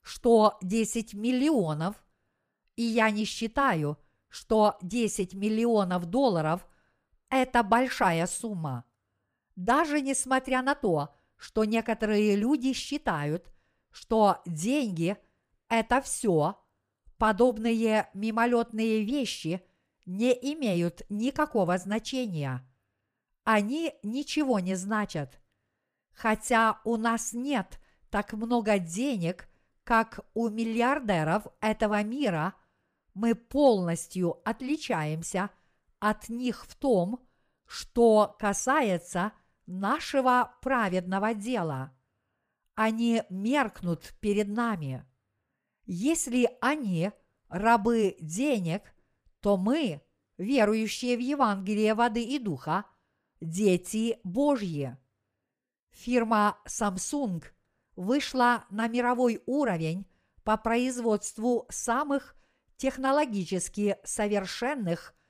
что 10 миллионов, и я не считаю, что 10 миллионов долларов это большая сумма. Даже несмотря на то, что некоторые люди считают, что деньги это все, подобные мимолетные вещи не имеют никакого значения. Они ничего не значат. Хотя у нас нет так много денег, как у миллиардеров этого мира, мы полностью отличаемся от них в том, что касается нашего праведного дела. Они меркнут перед нами. Если они рабы денег, то мы, верующие в Евангелие воды и духа, дети Божьи. Фирма Samsung вышла на мировой уровень по производству самых технологически совершенных